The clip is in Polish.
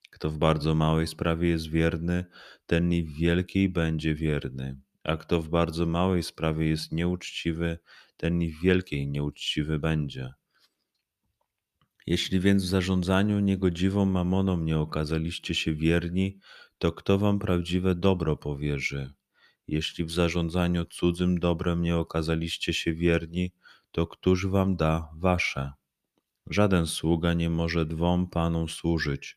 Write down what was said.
Kto w bardzo małej sprawie jest wierny, ten i w wielkiej będzie wierny. A kto w bardzo małej sprawie jest nieuczciwy, ten i w wielkiej nieuczciwy będzie. Jeśli więc w zarządzaniu niegodziwą mamoną nie okazaliście się wierni, to kto wam prawdziwe dobro powierzy? Jeśli w zarządzaniu cudzym dobrem nie okazaliście się wierni, to któż wam da wasze? Żaden sługa nie może dwom panom służyć,